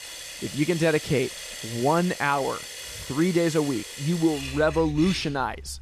if you can dedicate one hour, three days a week, you will revolutionize